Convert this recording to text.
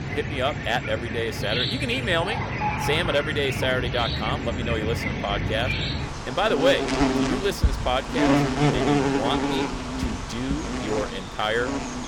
Hit me up at Everyday is Saturday. You can email me, Sam at everydaysaturday.com. Let me know you listen to podcast. And by the way, if you do listen to this podcast and you want me to do your entire